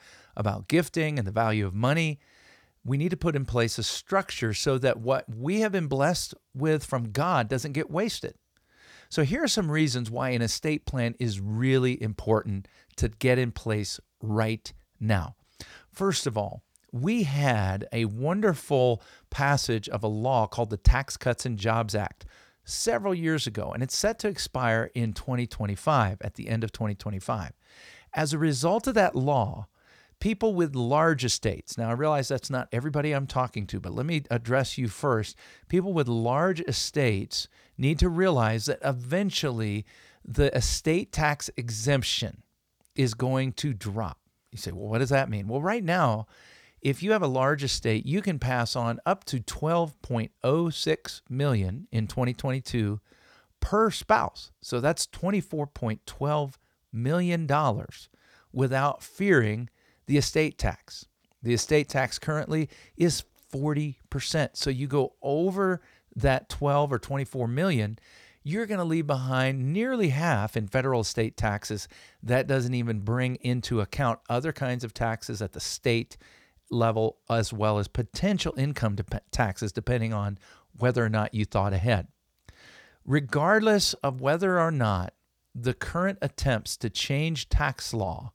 about gifting and the value of money, we need to put in place a structure so that what we have been blessed with from God doesn't get wasted. So here are some reasons why an estate plan is really important to get in place right now. First of all, we had a wonderful passage of a law called the Tax Cuts and Jobs Act several years ago, and it's set to expire in 2025, at the end of 2025. As a result of that law, people with large estates, now I realize that's not everybody I'm talking to, but let me address you first. People with large estates need to realize that eventually the estate tax exemption is going to drop you say well what does that mean well right now if you have a large estate you can pass on up to 12.06 million in 2022 per spouse so that's 24.12 million dollars without fearing the estate tax the estate tax currently is 40% so you go over that 12 or 24 million you're going to leave behind nearly half in federal state taxes that doesn't even bring into account other kinds of taxes at the state level as well as potential income taxes depending on whether or not you thought ahead regardless of whether or not the current attempts to change tax law